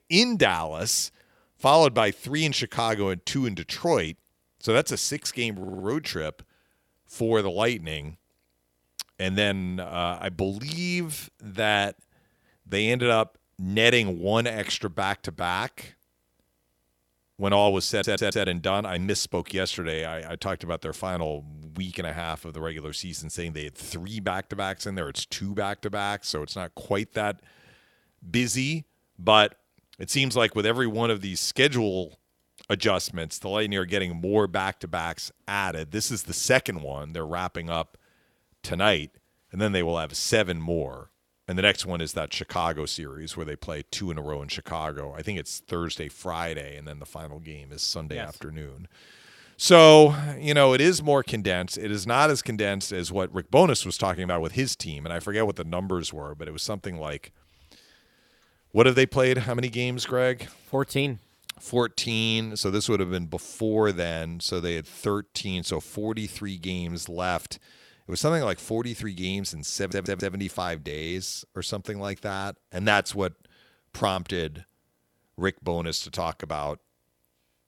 in Dallas, followed by 3 in Chicago and 2 in Detroit. So that's a 6-game road trip for the Lightning. And then uh, I believe that they ended up netting one extra back to back when all was said and done. I misspoke yesterday. I, I talked about their final week and a half of the regular season, saying they had three back to backs in there. It's two back to backs. So it's not quite that busy. But it seems like with every one of these schedule adjustments, the Lightning are getting more back to backs added. This is the second one they're wrapping up tonight. And then they will have seven more. And the next one is that Chicago series where they play two in a row in Chicago. I think it's Thursday, Friday. And then the final game is Sunday yes. afternoon. So, you know, it is more condensed. It is not as condensed as what Rick Bonus was talking about with his team. And I forget what the numbers were, but it was something like what have they played? How many games, Greg? 14. 14. So this would have been before then. So they had 13. So 43 games left. It was something like 43 games in 75 days or something like that. And that's what prompted Rick bonus to talk about